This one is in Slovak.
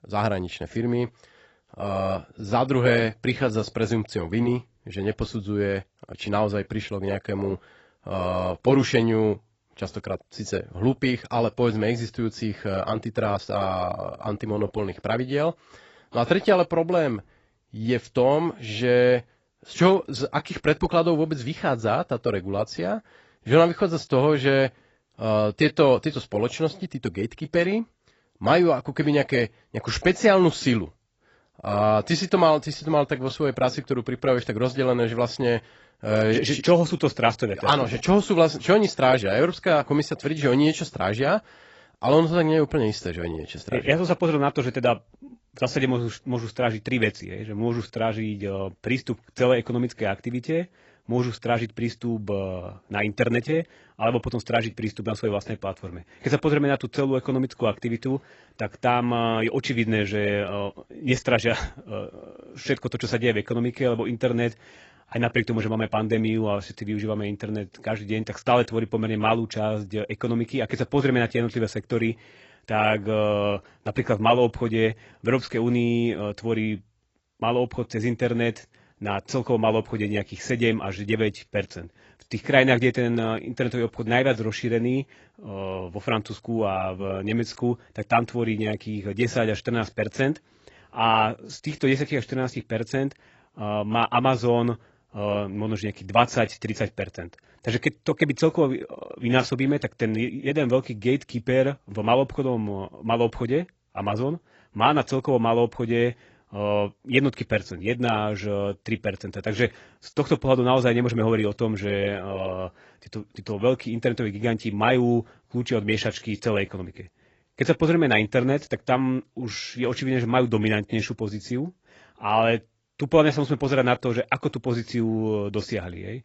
zahraničné firmy. Uh, za druhé, prichádza s prezumpciou viny, že neposudzuje, či naozaj prišlo k nejakému uh, porušeniu častokrát síce hlupých, ale povedzme existujúcich antitrust a antimonopolných pravidel. No a tretí ale problém je v tom, že z, čoho, z akých predpokladov vôbec vychádza táto regulácia, že ona vychádza z toho, že... Uh, tieto, tieto spoločnosti, títo gatekeepery majú ako keby nejaké, nejakú špeciálnu silu. Uh, ty, si to mal, ty si to mal tak vo svojej práci, ktorú pripravuješ, tak rozdelené, že vlastne... Uh, č- čoho sú to strážcovia? Teda áno, že čoho sú vlastne, čo oni strážia? Európska komisia tvrdí, že oni niečo strážia, ale on sa tak nie je úplne isté, že oni niečo strážia. Ja som sa pozrel na to, že teda v zásade môžu, môžu strážiť tri veci, že môžu strážiť prístup k celej ekonomickej aktivite môžu strážiť prístup na internete alebo potom strážiť prístup na svojej vlastnej platforme. Keď sa pozrieme na tú celú ekonomickú aktivitu, tak tam je očividné, že nestrážia všetko to, čo sa deje v ekonomike, alebo internet, aj napriek tomu, že máme pandémiu a všetci využívame internet každý deň, tak stále tvorí pomerne malú časť ekonomiky. A keď sa pozrieme na tie jednotlivé sektory, tak napríklad v malou obchode v Európskej únii tvorí malý obchod cez internet na celkovom malo obchode nejakých 7 až 9 V tých krajinách, kde je ten internetový obchod najviac rozšírený, vo Francúzsku a v Nemecku, tak tam tvorí nejakých 10 až 14 A z týchto 10 až 14 má Amazon možno nejakých 20-30 Takže keď to keby celkovo vynásobíme, tak ten jeden veľký gatekeeper v maloobchode obchode Amazon má na celkovo maloobchode obchode jednotky percent, 1 až 3 Takže z tohto pohľadu naozaj nemôžeme hovoriť o tom, že títo, títo veľkí internetoví giganti majú kľúče od miešačky v celej ekonomike. Keď sa pozrieme na internet, tak tam už je očividné, že majú dominantnejšiu pozíciu, ale tu podľa mňa sa musíme pozerať na to, že ako tú pozíciu dosiahli. Je.